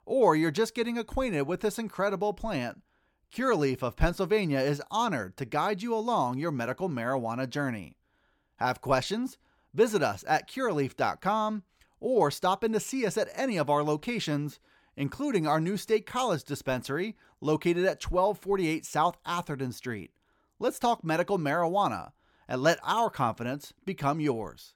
Or you're just getting acquainted with this incredible plant, CureLeaf of Pennsylvania is honored to guide you along your medical marijuana journey. Have questions? Visit us at CureLeaf.com or stop in to see us at any of our locations, including our new State College dispensary located at 1248 South Atherton Street. Let's talk medical marijuana and let our confidence become yours.